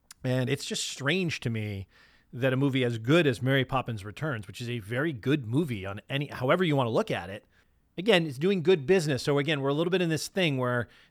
and it's just strange to me that a movie as good as Mary Poppins Returns which is a very good movie on any however you want to look at it Again, it's doing good business. So again, we're a little bit in this thing where,